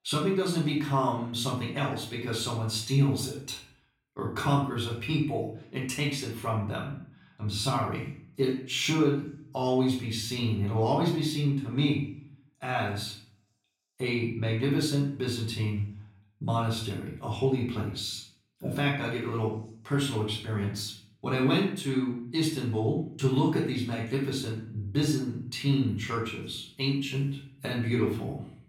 Something doesn't become something else because someone steals it or conquers a people and takes it from them. I'm sorry. It should always be seen. It will always be seen to me as a magnificent Byzantine monastery, a holy place. In fact, I'll give you a little personal experience. When I went to Istanbul to look at these magnificent Byzantine churches, ancient and beautiful,